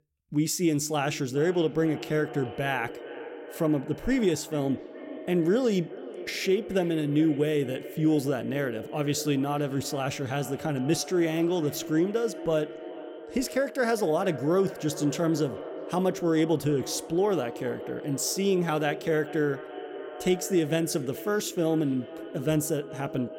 we see in slashers they're able to bring a character back from the previous film and really shape them in a new way that fuels that narrative. Obviously, not every slasher has the kind of mystery angle that Scream does, but his character has a lot of growth just in terms of how much we're able to explore that character and seeing how that character. Takes the events of the first film and events that happened